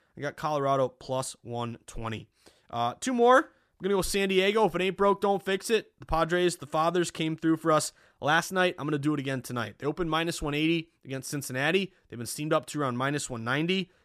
i got colorado plus 120 uh, two more i'm going to go san diego if it ain't broke don't fix it the padres the fathers came through for us Last night, I'm going to do it again tonight. They opened minus 180 against Cincinnati. They've been steamed up to around minus 190. This